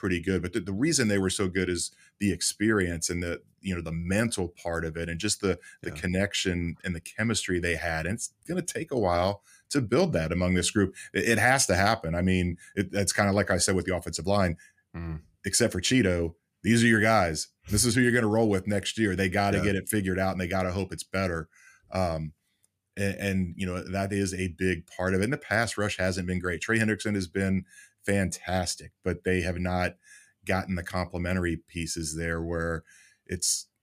good, but the, the reason they were so good is the experience and the you know the mental part of it, and just the yeah. the connection and the chemistry they had. And it's going to take a while to build that among this group. It, it has to happen. I mean, it, it's kind of like I said with the offensive line. Mm. Except for Cheeto, these are your guys. This is who you're going to roll with next year. They got to yeah. get it figured out, and they got to hope it's better. Um, and, and you know that is a big part of it in the past rush hasn't been great trey hendrickson has been fantastic but they have not gotten the complementary pieces there where it's